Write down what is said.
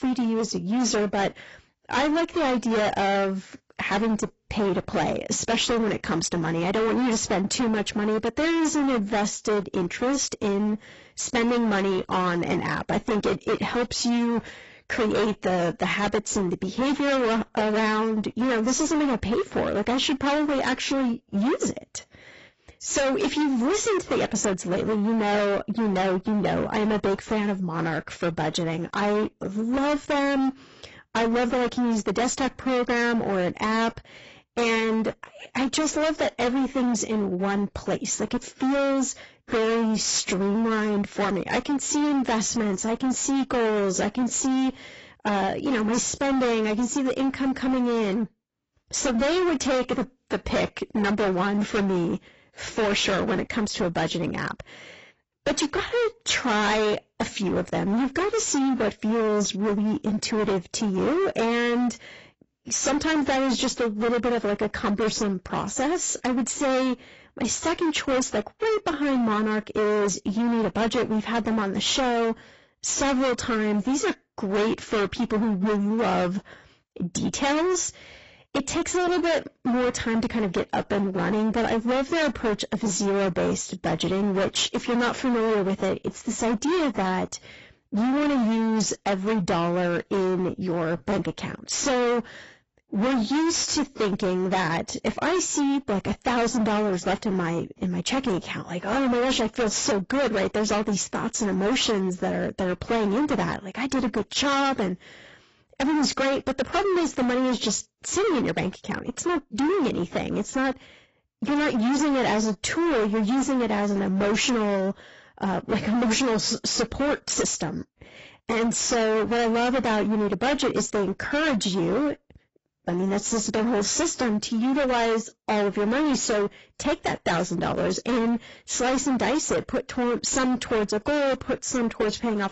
to you as a user, but I like the idea of having to pay to play especially when it comes to money. I don't want you to spend too much money, but there is an invested interest in spending money on an app. I think it it helps you create the the habits and the behavior around, you know, this is something I paid for. Like I should probably actually use it. So if you've listened to the episodes lately, you know, you know, you know, I am a big fan of Monarch for budgeting. I love them. I love that I can use the desktop program or an app. And I just love that everything's in one place. Like it feels very streamlined for me. I can see investments. I can see goals. I can see, uh, you know, my spending. I can see the income coming in. So they would take the the pick number one for me for sure when it comes to a budgeting app. But you've got to try a few of them. You've got to see what feels really intuitive to you and. Sometimes that is just a little bit of like a cumbersome process. I would say my second choice, like right behind Monarch, is you need a budget. We've had them on the show several times. These are great for people who really love details. It takes a little bit more time to kind of get up and running, but I love their approach of zero based budgeting, which, if you're not familiar with it, it's this idea that you want to use every dollar in your bank account. So we're used to thinking that if I see like a thousand dollars left in my in my checking account, like, oh my gosh, I feel so good, right? There's all these thoughts and emotions that are that are playing into that. Like I did a good job, and everything's great. But the problem is the money is just sitting in your bank account. It's not doing anything. it's not you're not using it as a tool. You're using it as an emotional uh like emotional s- support system. And so what I love about you need a budget is they encourage you. I mean that's just their whole system to utilize all of your money, so take that thousand dollars and slice and dice it, put to- some towards a goal, put some towards paying off